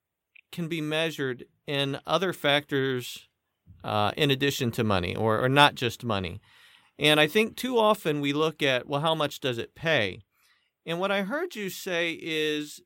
can be measured in other factors uh, in addition to money or, or not just money. And I think too often we look at, well, how much does it pay? And what I heard you say is